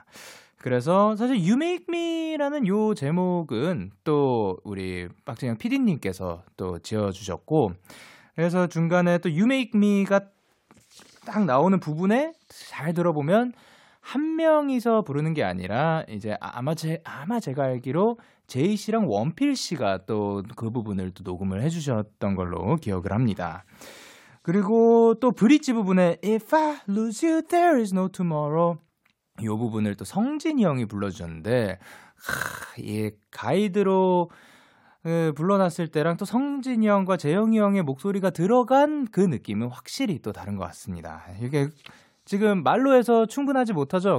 그래서 사실 유메이 m 미라는 요 제목은 또 우리 박진영 PD님께서 또 지어 주셨고 그래서 중간에 또유메이 m 미가 딱 나오는 부분에 잘 들어보면 한명이서 부르는 게 아니라 이제 아마 제 아마 제가 알기로 제이씨랑 원필씨가 또그 부분을 또 녹음을 해주셨던 걸로 기억을 합니다 그리고 또 브릿지 부분에 (if i lose you there is no tomorrow) 요 부분을 또 성진이 형이 불러주셨는데 하, 가이드로 예, 불러놨을 때랑 또 성진이 형과 재영이 형의 목소리가 들어간 그 느낌은 확실히 또 다른 것 같습니다. 이게 지금 말로해서 충분하지 못하죠.